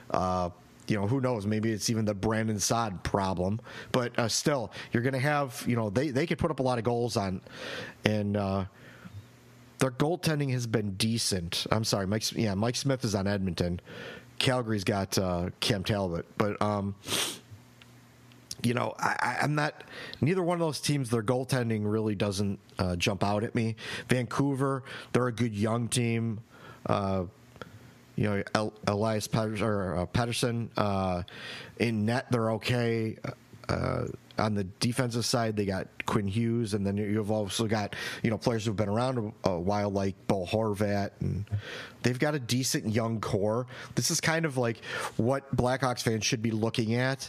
Uh, you know, who knows, maybe it's even the Brandon sod problem, but, uh, still you're going to have, you know, they, they could put up a lot of goals on and, uh, their goaltending has been decent. I'm sorry. Mike. Yeah. Mike Smith is on Edmonton. Calgary's got, uh, Cam Talbot, but, um, you know, I, I'm not neither one of those teams. Their goaltending really doesn't uh, jump out at me. Vancouver. They're a good young team. Uh, you know, El- Elias Pettersson or uh, Pettersson, uh, in net they're okay. Uh, on the defensive side, they got Quinn Hughes, and then you've also got you know players who've been around a while like Bo Horvat, and they've got a decent young core. This is kind of like what Blackhawks fans should be looking at